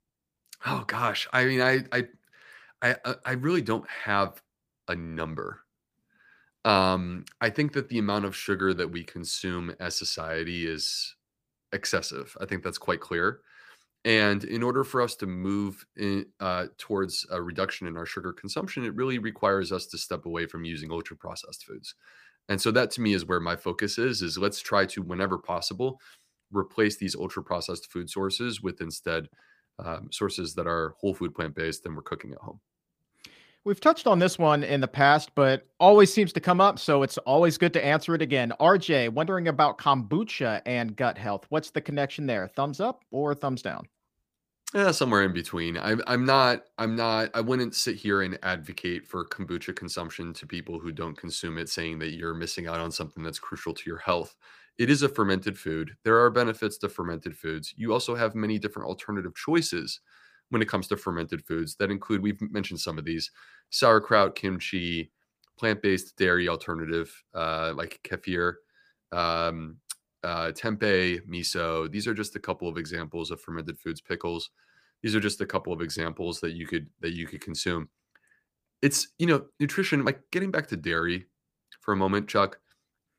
Oh gosh. I mean, I, I, I, I really don't have a number um, I think that the amount of sugar that we consume as society is excessive. I think that's quite clear. And in order for us to move in, uh, towards a reduction in our sugar consumption, it really requires us to step away from using ultra-processed foods. And so that, to me, is where my focus is: is let's try to, whenever possible, replace these ultra-processed food sources with instead um, sources that are whole food, plant-based, and we're cooking at home we've touched on this one in the past but always seems to come up so it's always good to answer it again rj wondering about kombucha and gut health what's the connection there thumbs up or thumbs down yeah somewhere in between I'm, I'm not i'm not i wouldn't sit here and advocate for kombucha consumption to people who don't consume it saying that you're missing out on something that's crucial to your health it is a fermented food there are benefits to fermented foods you also have many different alternative choices when it comes to fermented foods that include we've mentioned some of these sauerkraut kimchi plant-based dairy alternative uh, like kefir um, uh, tempeh miso these are just a couple of examples of fermented foods pickles these are just a couple of examples that you could that you could consume it's you know nutrition like getting back to dairy for a moment chuck